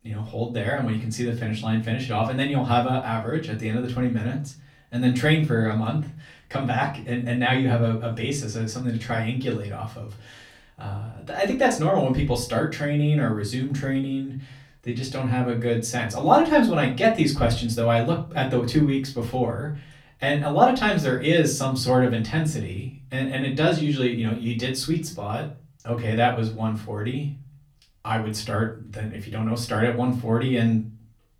you know, hold there. And when you can see the finish line, finish it off, and then you'll have an average at the end of the 20 minutes, and then train for a month, come back, and and now you have a, a basis, something to triangulate off of. Uh, I think that's normal when people start training or resume training, they just don't have a good sense. A lot of times when I get these questions, though, I look at the two weeks before and a lot of times there is some sort of intensity and, and it does usually you know you did sweet spot okay that was 140 i would start then if you don't know start at 140 and